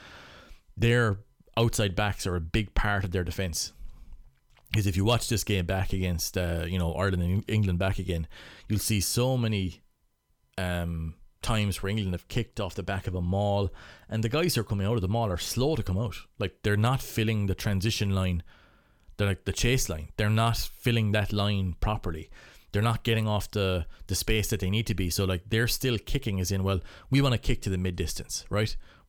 They're. Outside backs are a big part of their defense. Because if you watch this game back against uh, you know, Ireland and England back again, you'll see so many um, times where England have kicked off the back of a mall, and the guys who are coming out of the mall are slow to come out. Like they're not filling the transition line, they're like the chase line. They're not filling that line properly. They're not getting off the the space that they need to be. So like they're still kicking as in, well, we want to kick to the mid distance, right?